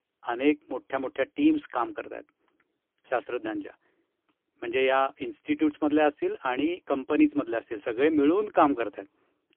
अनेक मोठ्या मोठ्या टीम्स काम करत आहेत शास्त्रज्ञांच्या म्हणजे या इन्स्टिट्यूट्समधल्या असतील आणि कंपनीजमधल्या असतील सगळे मिळून काम आहेत